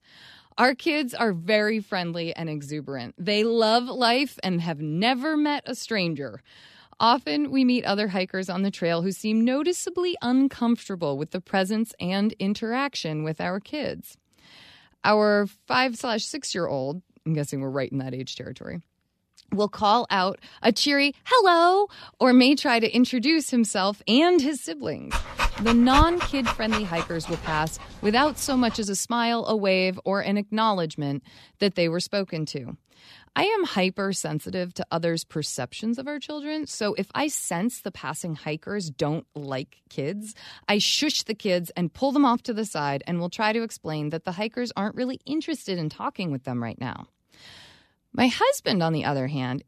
Our kids are very friendly and exuberant. They love life and have never met a stranger. Often we meet other hikers on the trail who seem noticeably uncomfortable with the presence and interaction with our kids. Our five slash six year old, I'm guessing we're right in that age territory. Will call out a cheery hello or may try to introduce himself and his siblings. The non kid friendly hikers will pass without so much as a smile, a wave, or an acknowledgement that they were spoken to. I am hypersensitive to others' perceptions of our children, so if I sense the passing hikers don't like kids, I shush the kids and pull them off to the side and will try to explain that the hikers aren't really interested in talking with them right now. My husband, on the other hand,